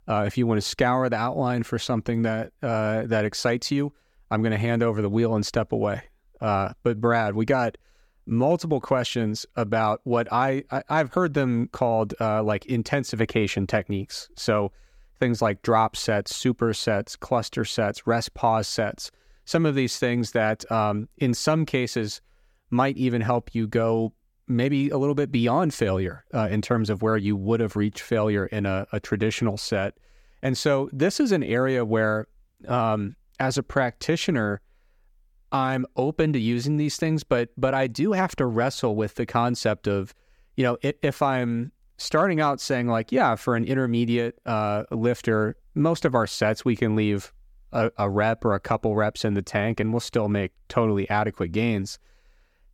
uh, if you want to scour the outline for something that uh, that excites you, I'm going to hand over the wheel and step away. Uh, but, Brad, we got multiple questions about what I, I, I've heard them called uh, like intensification techniques. So, things like drop sets, supersets, cluster sets, rest pause sets, some of these things that um, in some cases might even help you go. Maybe a little bit beyond failure uh, in terms of where you would have reached failure in a, a traditional set, and so this is an area where, um, as a practitioner, I'm open to using these things, but but I do have to wrestle with the concept of, you know, it, if I'm starting out saying like, yeah, for an intermediate uh, lifter, most of our sets we can leave a, a rep or a couple reps in the tank, and we'll still make totally adequate gains.